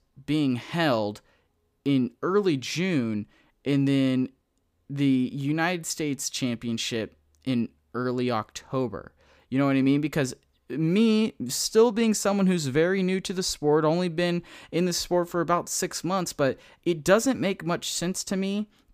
being held in early June and then the United States Championship in early October? You know what I mean? Because me still being someone who's very new to the sport, only been in the sport for about six months, but it doesn't make much sense to me